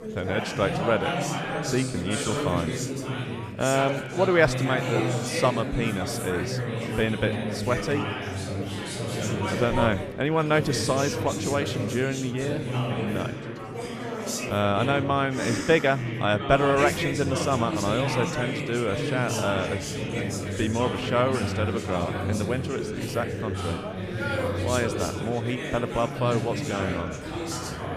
then head straight to reddit. seek and you shall find. Um, what do we estimate that summer penis is being a bit sweaty? i don't know. anyone notice size fluctuation during the year? no. Uh, i know mine is bigger. i have better erections in the summer and i also tend to do a, shower, uh, a, a be more of a shower instead of a grower. in the winter, it's the exact contrary. Why is that? More heat, better blood flow. What's going on?